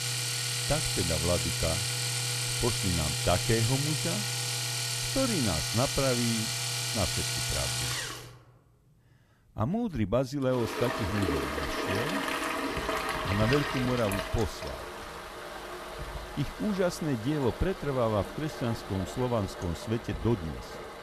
Tak teda, vladyka, pošli nám takého muža, ktorý nás napraví na všetku pravdu. A múdry Bazileo z takých mužov našiel a na Veľkú Moravu poslal. Ich úžasné dielo pretrváva v kresťanskom slovanskom svete dodnes.